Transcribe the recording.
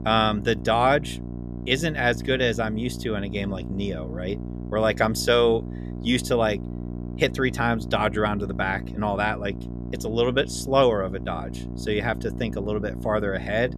um, the dodge isn't as good as i'm used to in a game like neo right where like i'm so used to like hit three times dodge around to the back and all that like it's a little bit slower of a dodge so you have to think a little bit farther ahead